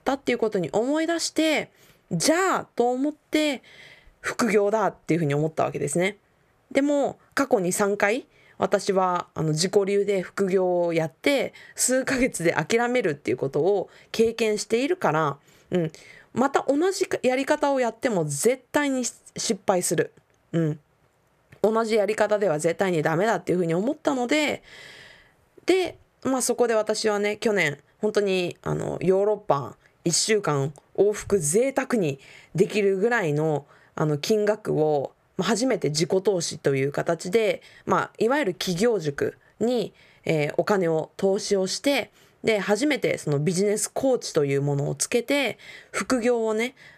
たっていうことに思い出してじゃあと思って副業だっっていうふうふに思ったわけですねでも過去に3回私はあの自己流で副業をやって数ヶ月で諦めるっていうことを経験しているから、うん、また同じやり方をやっても絶対に失敗する。うん同じやり方では絶対にダメだっていうふうに思ったのででまあそこで私はね去年本当にあのヨーロッパ1週間往復贅沢にできるぐらいの,あの金額を、まあ、初めて自己投資という形で、まあ、いわゆる企業塾に、えー、お金を投資をしてで初めてそのビジネスコーチというものをつけて副業をね